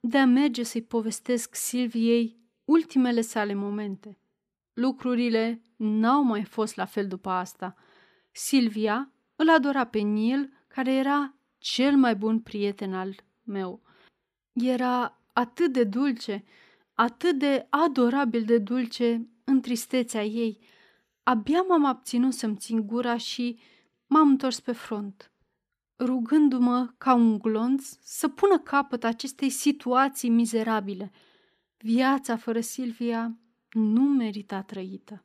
De a merge să-i povestesc Silviei ultimele sale momente. Lucrurile n-au mai fost la fel după asta. Silvia îl adora pe Nil, care era cel mai bun prieten al meu. Era atât de dulce, atât de adorabil de dulce în tristețea ei, abia m-am abținut să-mi țin gura și m-am întors pe front rugându-mă ca un glonț să pună capăt acestei situații mizerabile. Viața fără Silvia nu merita trăită.